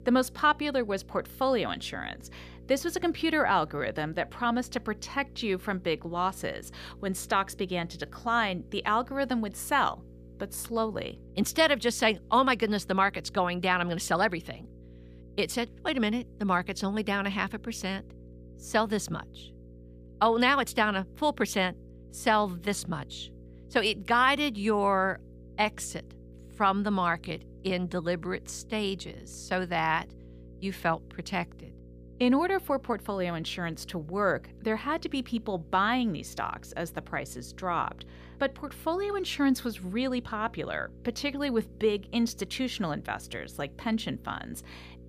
The most popular was portfolio insurance. This was a computer algorithm that promised to protect you from big losses. When stocks began to decline, the algorithm would sell, but slowly. Instead of just saying, oh my goodness, the market's going down, I'm going to sell everything, it said, wait a minute, the market's only down a half a percent, sell this much. Oh, now it's down a full percent, sell this much. So, it guided your exit from the market in deliberate stages so that you felt protected. In order for portfolio insurance to work, there had to be people buying these stocks as the prices dropped. But portfolio insurance was really popular, particularly with big institutional investors like pension funds.